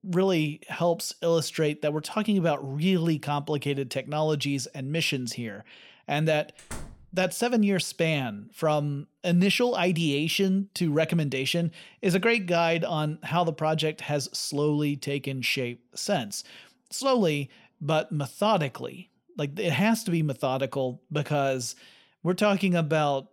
really helps illustrate that we're talking about really complicated technologies and missions here and that that seven year span from initial ideation to recommendation is a great guide on how the project has slowly taken shape since slowly but methodically like it has to be methodical because we're talking about